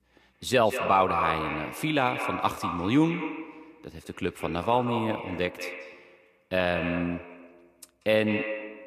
Zelf bouwde hij een uh, villa van 18 miljoen. Dat heeft de club van Navalny ontdekt. Um, en